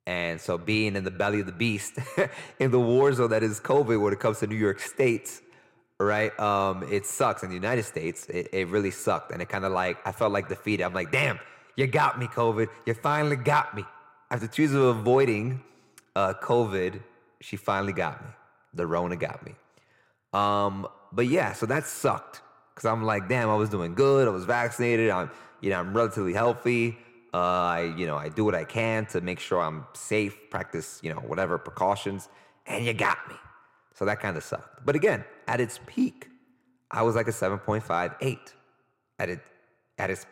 and so being in the belly of the beast in the war zone that is COVID when it comes to New York State, right? Um, it sucks. In the United States, it, it really sucked. And it kind of like I felt like defeated. I'm like, damn, you got me, COVID. You finally got me. After two years of avoiding uh COVID, she finally got me. The Rona got me. Um, but yeah, so that sucked. Cause I'm like, damn, I was doing good, I was vaccinated, I'm you know, I'm relatively healthy. Uh I, you know, I do what I can to make sure I'm safe, practice, you know, whatever precautions, and you got me. So that kind of sucked. But again, at its peak, I was like a 7.58. At it at its